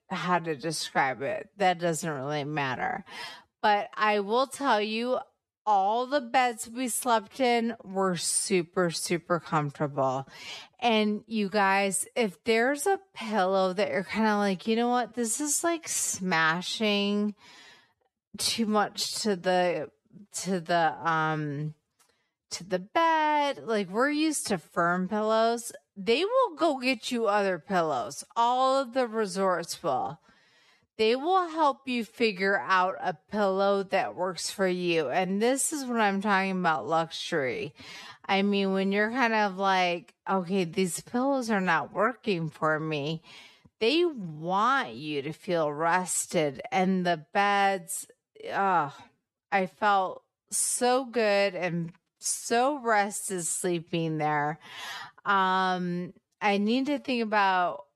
how to describe it? That doesn't really matter. But I will tell you, all the beds we slept in were super, super comfortable. And you guys, if there's a pillow that you're kind of like, you know what, this is like smashing too much to the, to the, um, to the bed like we're used to firm pillows they will go get you other pillows all of the resorts will they will help you figure out a pillow that works for you and this is what i'm talking about luxury i mean when you're kind of like okay these pillows are not working for me they want you to feel rested and the beds oh i felt so good and so rested sleeping there um i need to think about